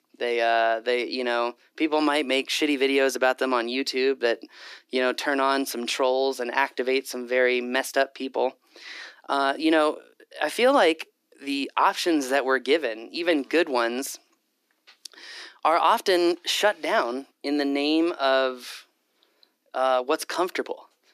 They, uh, they, you know, people might make shitty videos about them on YouTube that, you know, turn on some trolls and activate some very messed up people. Uh, you know, I feel like the options that we're given, even good ones, are often shut down in the name of uh, what's comfortable